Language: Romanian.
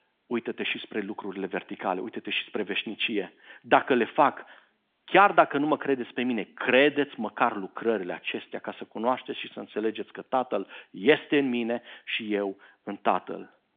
uită-te și spre lucrurile verticale, uite te și spre veșnicie. Dacă le fac, chiar dacă nu mă credeți pe mine, credeți măcar lucrările acestea ca să cunoașteți și să înțelegeți că Tatăl este în mine și eu în Tatăl.